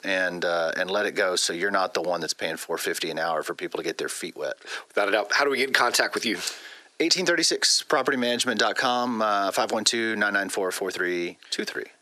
and uh, and let it go. So you're not the one that's paying 4.50 an hour for people to get their feet wet. Without a doubt, how do we get in contact with you? 1836propertymanagement.com,